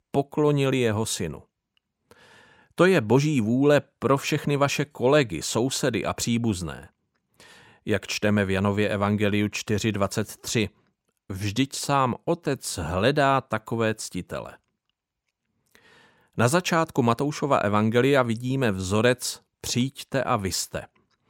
poklonili jeho synu. To je boží vůle pro všechny vaše kolegy, sousedy a příbuzné. Jak čteme v Janově Evangeliu 4.23, vždyť sám otec hledá takové ctitele. Na začátku Matoušova Evangelia vidíme vzorec Přijďte a vyste.